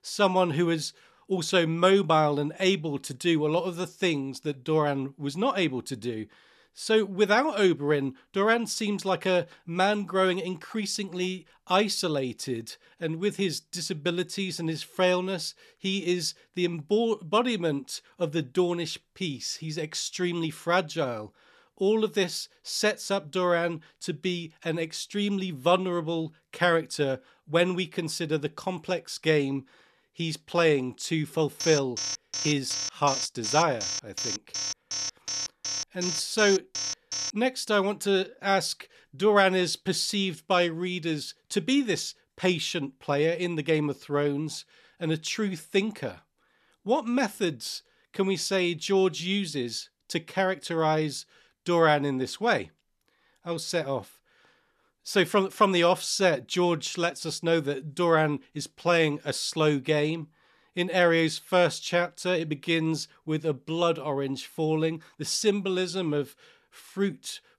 Someone who is also mobile and able to do a lot of the things that Doran was not able to do. So, without Oberyn, Doran seems like a man growing increasingly isolated. And with his disabilities and his frailness, he is the embodiment of the Dornish peace. He's extremely fragile. All of this sets up Doran to be an extremely vulnerable character when we consider the complex game he's playing to fulfill his heart's desire, I think. And so, next, I want to ask Doran is perceived by readers to be this patient player in the Game of Thrones and a true thinker. What methods can we say George uses to characterize? Doran in this way, I'll set off. So from from the offset, George lets us know that Doran is playing a slow game. In Aereo's first chapter, it begins with a blood orange falling. The symbolism of fruit